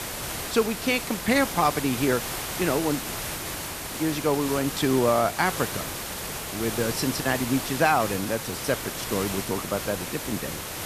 Mm-hmm. So we can't compare poverty here. You know, when years ago we went to uh, Africa with uh, Cincinnati Reaches Out, and that's a separate story. We'll talk about that a different day.